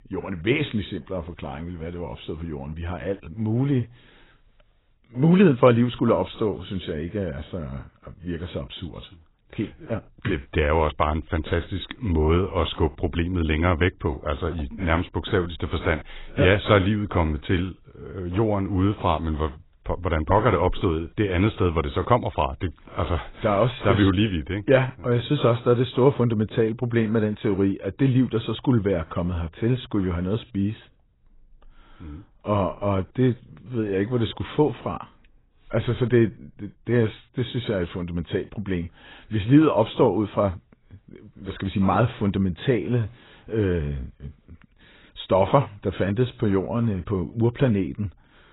jorden. En væsentlig simplere forklaring ville være, at det var opstået på jorden. Vi har alt muligt. Muligheden for, at liv skulle opstå, synes jeg ikke er så, virker så absurd. Okay, ja. det, det er jo også bare en fantastisk måde At skubbe problemet længere væk på Altså i nærmest bogstaveligste forstand Ja, ja. så er livet kommet til øh, jorden udefra Men hvor, p- hvordan pokker det opstod Det andet sted, hvor det så kommer fra det, altså, Der er, også, der er det vi jo lige vidt Ja, og jeg synes også, der er det store fundamentale problem Med den teori, at det liv, der så skulle være Kommet hertil, skulle jo have noget at spise mm. og, og det ved jeg ikke, hvor det skulle få fra Altså så det, det, det, det synes jeg er et fundamentalt problem. Hvis livet opstår ud fra, hvad skal vi sige, meget fundamentale øh, stoffer, der fandtes på jorden, øh, på urplaneten,